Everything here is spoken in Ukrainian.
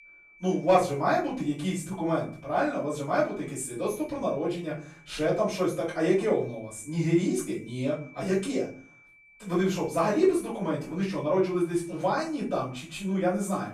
Ну, у вас же має бути якийсь документ, правильно? У вас же має бути якесь свідоцтво про народження, ще там щось так. А яке воно у вас? Нігерійське? Ні, а яке? Вони що, взагалі без документів? Вони що, народжувались десь у Ванні там? Чи, чи ну, я не знаю?